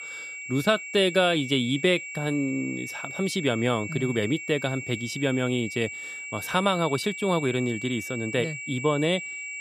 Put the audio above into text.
루사 때가 이제 200한 30여 명 그리고 매미 때가 한 120여 명이 이제 사망하고 실종하고 이런 일들이 있었는데 네. 이번에